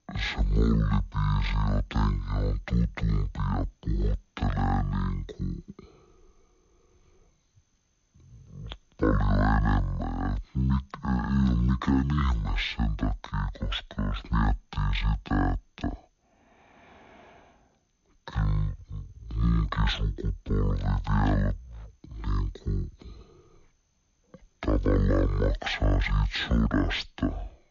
se mollibiisi jotenkin on tutumpi ja puhuttelee niin kuin paljon enemmän. Ja ei ole mikään ihme sen takia, koska jos miettii sitä, että kyllä munkin sukupolvi vielä niin kuin tavallaan maksaa siitä sodasta.